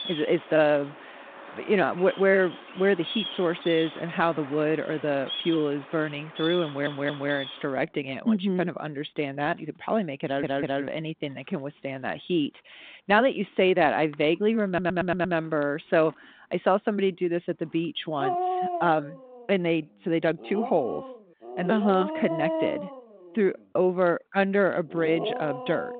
is is the you know wh- where where the heat source is and how the wood or the fuel is burning through and where it's directing it. Once mm-hmm. you kind of understand that, you could probably make it out of anything that can withstand that heat. Now that you say that, I vaguely remember. So I saw somebody do this at the beach once, um, and they so they dug two holes and the uh-huh. holes connected. Through over under a bridge of dirt,